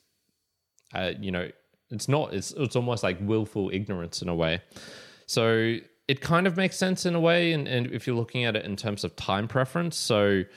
uh, you know, it's not, it's, it's almost like willful ignorance in a way. So it kind of makes sense in a way. And, and if you're looking at it in terms of time preference, so